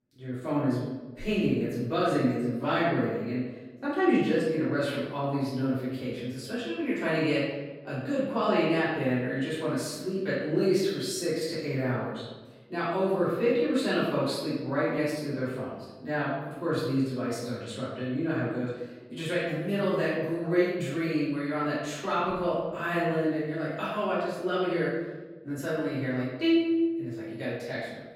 Your phone is pinging, it's buzzing, it's vibrating. And sometimes you just need a rest from all these notifications, especially when you're trying to get a good quality nap in or you just want to sleep at least for six to eight hours. Now, over 50% of folks sleep right next to their phones. Now, of course, these devices are disruptive. You know how it goes. You're just right in the middle of that great dream where you're on that tropical island and you're like, oh, I just love it here. And then suddenly you hear like ding, and it's like you got a text and you're like,